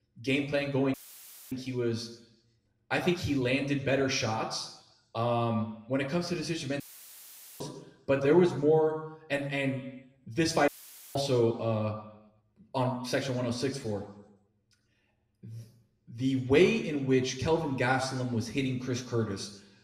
game plan going think he was I think he landed better shots. Um, when it comes to decision, man, close, but there was more. And and this fight, also uh, on section 106 for. The way in which Kelvin Gastelum was hitting Chris Curtis